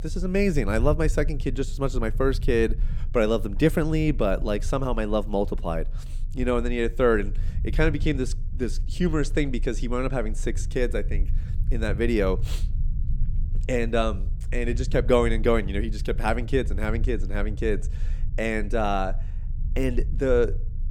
this is amazing! I love my second kid just as much as my first kid, but I love them differently, but like somehow my love multiplied you know, and then he had a third, and it kind of became this this humorous thing because he wound up having six kids, I think in that video and um and it just kept going and going, you know he just kept having kids and having kids and having kids and uh and the he